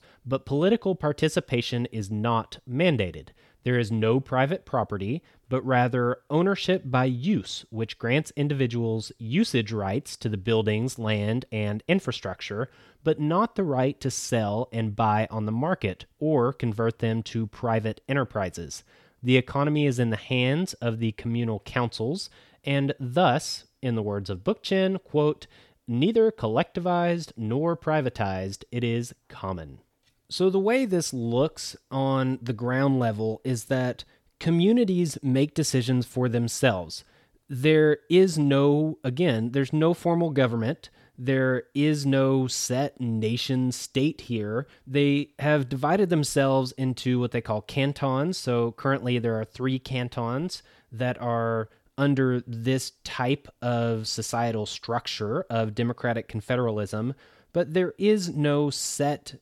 but political participation is not mandated. There is no private property, but rather ownership by use, which grants individuals usage rights to the buildings, land, and infrastructure, but not the right to sell and buy on the market or convert them to private enterprises. The economy is in the hands of the communal councils, and thus, in the words of Bookchin, quote, neither collectivized nor privatized, it is common. So, the way this looks on the ground level is that communities make decisions for themselves. There is no, again, there's no formal government. There is no set nation state here. They have divided themselves into what they call cantons. So, currently, there are three cantons that are under this type of societal structure of democratic confederalism, but there is no set